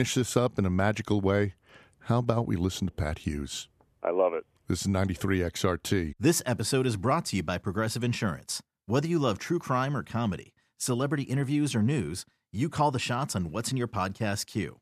this up in a magical way, how about we listen to Pat Hughes? I love it. This is 93XRT. This episode is brought to you by Progressive Insurance. Whether you love true crime or comedy, celebrity interviews or news, you call the shots on what's in your podcast queue.